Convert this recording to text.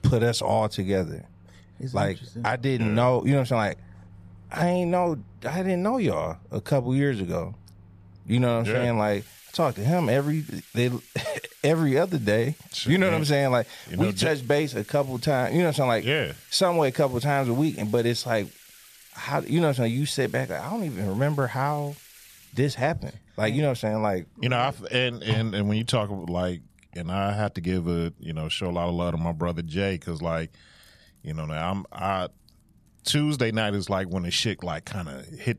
put us all together. It's like I didn't yeah. know, you know what I'm saying? Like I ain't know, I didn't know y'all a couple years ago. You know what I'm yeah. saying? Like, Talk to him every they every other day. You know yeah. what I'm saying. Like you we touch j- base a couple of times. You know what I'm saying. Like yeah, some way a couple of times a week. And but it's like how you know what I'm saying. You sit back. Like, I don't even remember how this happened. Like you know what I'm saying. Like you know. Like, I've, and and and when you talk about like and I had to give a you know show a lot of love to my brother Jay because like you know I'm I Tuesday night is like when the shit like kind of